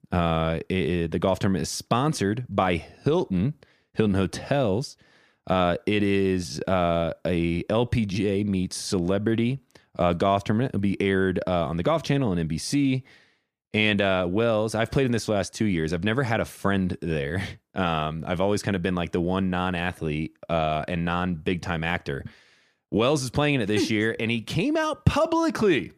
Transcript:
it, it, the golf tournament is sponsored by Hilton Hilton Hotels. Uh, it is uh, a LPGA meets celebrity uh, golf tournament. It'll be aired uh, on the Golf Channel and NBC. And uh, Wells, I've played in this last two years. I've never had a friend there. Um, I've always kind of been like the one non-athlete and non-big-time actor. Wells is playing in it this year, and he came out publicly.